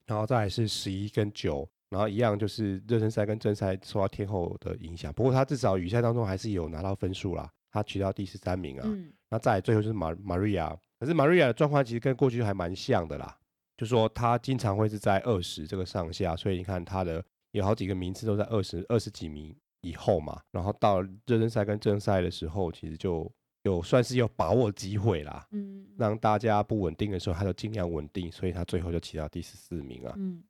然后再來是十一跟九。然后一样就是热身赛跟正赛受到天后的影响，不过他至少雨赛当中还是有拿到分数啦，他取到第十三名啊。嗯、那再来最后就是玛玛瑞亚，Maria, 可是玛利亚状况其实跟过去还蛮像的啦，就说他经常会是在二十这个上下，所以你看他的有好几个名次都在二十二十几名以后嘛。然后到热身赛跟正赛的时候，其实就有算是有把握机会啦，嗯，让大家不稳定的时候，他就尽量稳定，所以他最后就取到第十四名啊